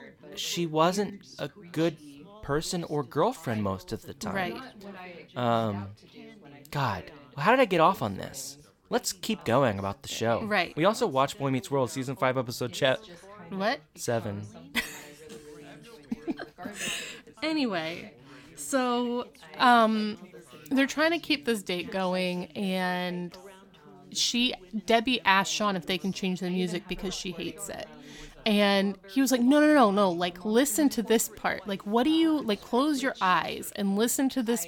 she wasn't a good person or girlfriend most of the time. Right. Um. God, well, how did I get off on this? Let's keep going about the show. Right. We also watched Boy Meets World season five episode seven. Ch- what seven? anyway, so um they're trying to keep this date going and she debbie asked sean if they can change the music because she hates it and he was like no no no no like listen to this part like what do you like close your eyes and listen to this